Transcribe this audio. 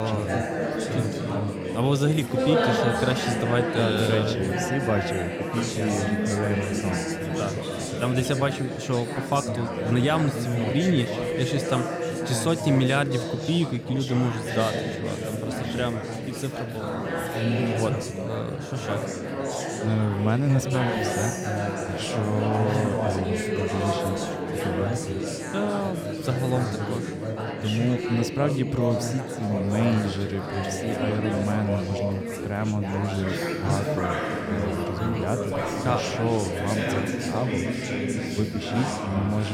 дві. Чи дві? Або взагалі копійки, ще краще здавайте. Да, до речі, всі бачили, копійки відправляємо на фронт. Так. Там десь я бачив, що по факту в наявності в Україні є щось там чи сотні мільярдів копійок, які люди можуть здати. Чувак, там просто прям такі цифри були. От, що ще. В мене насправді все. Якщо в тебе є ще якісь цікавенки, Та загалом також. Тому насправді про всі ці мейжери, про всі айронмени можна окремо дуже багато е, розмовляти. Та. Якщо вам це цікаво, ви пишіть, і ми